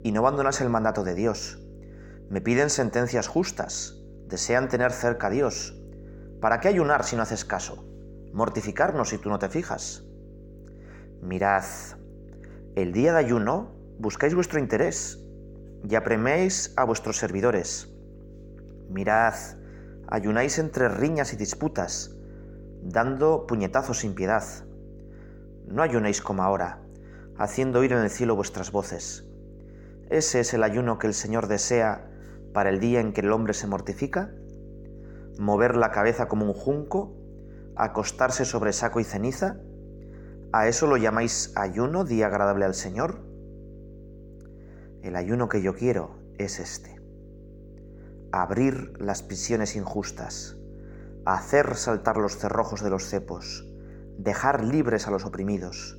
y no abandonase el mandato de Dios. Me piden sentencias justas, desean tener cerca a Dios. ¿Para qué ayunar si no haces caso? ¿Mortificarnos si tú no te fijas? Mirad, el día de ayuno buscáis vuestro interés y apreméis a vuestros servidores. Mirad, ayunáis entre riñas y disputas dando puñetazos sin piedad. No ayunéis como ahora, haciendo oír en el cielo vuestras voces. ¿Ese es el ayuno que el Señor desea para el día en que el hombre se mortifica? ¿Mover la cabeza como un junco? ¿Acostarse sobre saco y ceniza? ¿A eso lo llamáis ayuno, día agradable al Señor? El ayuno que yo quiero es este. Abrir las prisiones injustas. Hacer saltar los cerrojos de los cepos, dejar libres a los oprimidos,